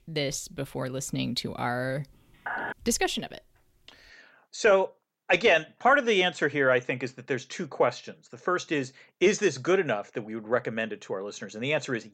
this before listening to our discussion of it? So, again, part of the answer here, I think, is that there's two questions. The first is, is this good enough that we would recommend it to our listeners? And the answer is,